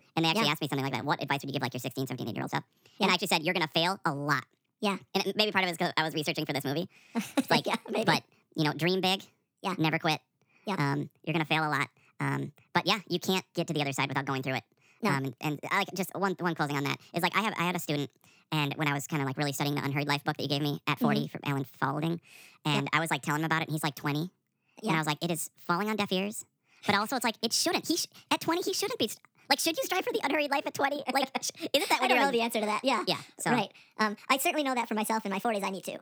and they actually yeah. asked me something like that what advice would you give like your 16 17 18 year old self yeah. and i actually said you're gonna fail a lot yeah and it, maybe part of it is because i was researching for this movie it's like yeah, maybe but you know dream big yeah never quit yeah Um, you're gonna fail a lot Um. But yeah, you can't get to the other side without going through it. No, um, and and I like just one one closing on that is like I have I had a student, and when I was kind of like really studying the Unhurried Life book that you gave me at forty mm-hmm. for Alan Falding, and yep. I was like telling him about it, and he's like twenty, yeah, and I was like it is falling on deaf ears, but also it's like it shouldn't. He sh- at twenty he shouldn't be. St- like, should you strive for the unhurried life at twenty? Like, isn't that what you I don't you're know like, the answer to that. Yeah, yeah. So right, um, I certainly know that for myself. In my forties, I need to. Um, yeah,